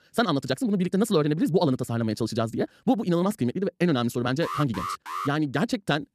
Sen anlatacaksın. Bunu birlikte nasıl öğrenebiliriz bu alanı tasarlamaya çalışacağız diye. Bu, bu inanılmaz kıymetliydi ve en önemli soru bence hangi genç? Yani gerçekten